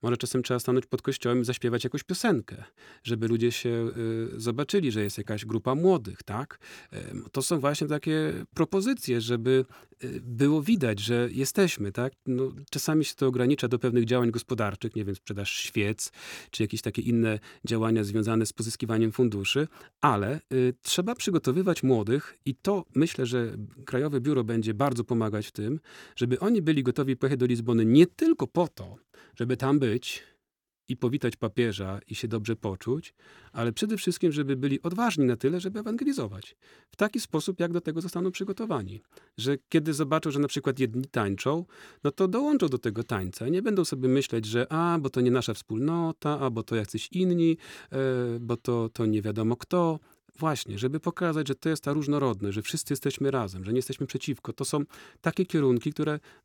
Może czasem trzeba stanąć pod kościołem i zaśpiewać jakąś piosenkę, żeby ludzie się y, zobaczyli, że jest jakaś grupa młodych. Tak? Y, to są właśnie takie propozycje, żeby. Było widać, że jesteśmy, tak? No, czasami się to ogranicza do pewnych działań gospodarczych, nie wiem, sprzedaż świec, czy jakieś takie inne działania związane z pozyskiwaniem funduszy, ale y, trzeba przygotowywać młodych, i to myślę, że Krajowe Biuro będzie bardzo pomagać w tym, żeby oni byli gotowi pojechać do Lizbony nie tylko po to, żeby tam być i powitać papieża, i się dobrze poczuć, ale przede wszystkim, żeby byli odważni na tyle, żeby ewangelizować. W taki sposób, jak do tego zostaną przygotowani. Że kiedy zobaczą, że na przykład jedni tańczą, no to dołączą do tego tańca. Nie będą sobie myśleć, że a, bo to nie nasza wspólnota, a bo to jacyś inni, bo to, to nie wiadomo kto. Właśnie, żeby pokazać, że to jest ta różnorodność, że wszyscy jesteśmy razem, że nie jesteśmy przeciwko. To są takie kierunki, które